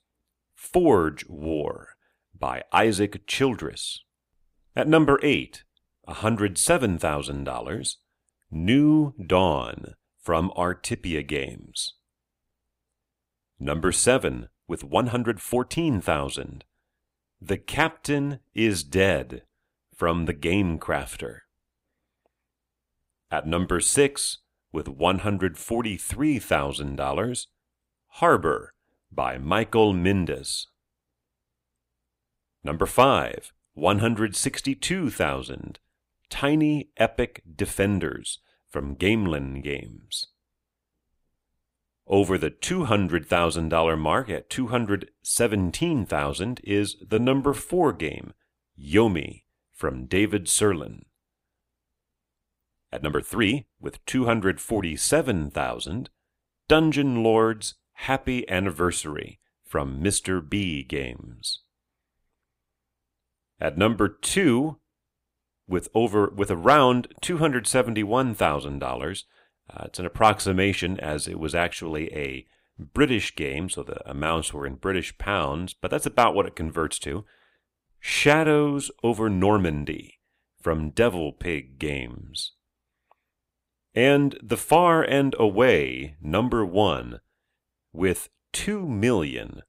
Forge War by Isaac Childress. At number eight, one hundred seven thousand dollars New Dawn from Artipia Games. Number seven with one hundred fourteen thousand. The Captain is Dead from the Game Crafter. At number six, with one hundred forty three thousand dollars, Harbor by Michael Mindes. Number five, one hundred sixty-two thousand, Tiny Epic Defenders from Gamelin Games over the $200,000 mark at 217,000 is the number 4 game yomi from david Serlin. at number 3 with 247,000 dungeon lords happy anniversary from mr b games at number 2 with over with around $271,000 uh, it's an approximation as it was actually a British game, so the amounts were in British pounds, but that's about what it converts to. Shadows Over Normandy from Devil Pig Games. And The Far and Away, number one, with